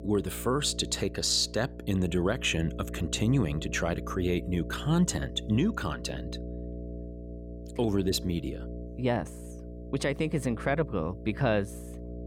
were the first to take a step in the direction of continuing to try to create new content. New content over this media, yes, which I think is incredible because